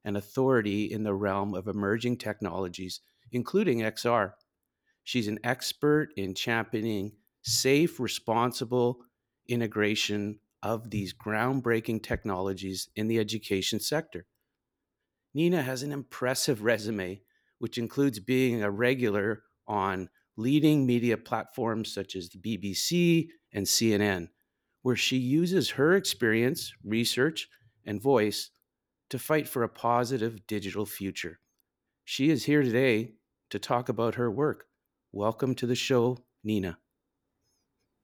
and authority in the realm of emerging technologies including XR. She's an expert in championing safe, responsible integration of these groundbreaking technologies in the education sector. Nina has an impressive resume, which includes being a regular on leading media platforms such as the BBC and CNN, where she uses her experience, research, and voice to fight for a positive digital future. She is here today to talk about her work. Welcome to the show, Nina.